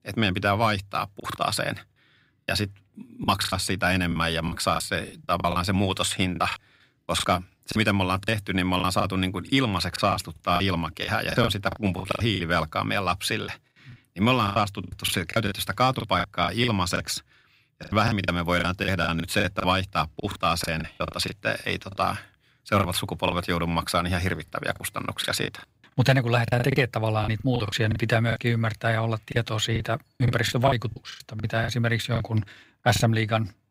että meidän pitää vaihtaa puhtaaseen ja sitten maksaa siitä enemmän ja maksaa se tavallaan se muutoshinta. Koska se, mitä me ollaan tehty, niin me ollaan saatu niin kuin ilmaiseksi saastuttaa ilmakehää. Ja se on sitä, kun puhutaan hiilivelkaa meidän lapsille, hmm. niin me ollaan saastutettu, käytetty sitä kaatupaikkaa ilmaiseksi. Ja se vähän, mitä me voidaan tehdä, on nyt se, että vaihtaa puhtaaseen, jotta sitten ei tota, seuraavat sukupolvet joudu maksamaan ihan hirvittäviä kustannuksia siitä. Mutta ennen kuin lähdetään tekemään tavallaan niitä muutoksia, niin pitää myöskin ymmärtää ja olla tietoa siitä ympäristövaikutuksista, mitä esimerkiksi jonkun SM-liikan